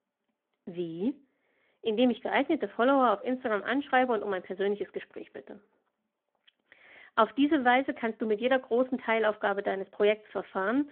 Wie? Indem ich geeignete Follower auf Instagram anschreibe und um ein persönliches Gespräch bitte. Auf diese Weise kannst du mit jeder großen Teilaufgabe deines Projekts verfahren.